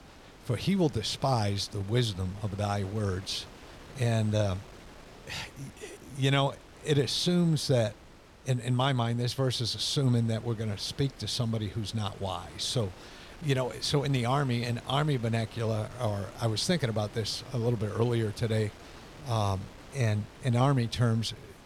for he will despise the wisdom of thy words." And uh, you know, it assumes that. In, in my mind, this verse is assuming that we're going to speak to somebody who's not wise. So, you know, so in the army, in army vernacular, or I was thinking about this a little bit earlier today, um, and in army terms,